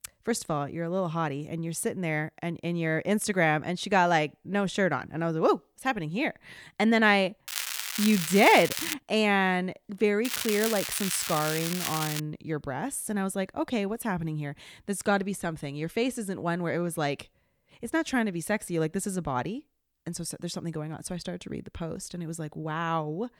first of all you're a little haughty and you're sitting there and in your instagram and she got like no shirt on and i was like whoa what's happening here and then i you did and very clear like some scarring on your breasts and i was like okay what's happening here there's got to be something your face isn't one where it was like it's not trying to be sexy you're like this is a body and so there's something going on so i started to read the post and it was like wow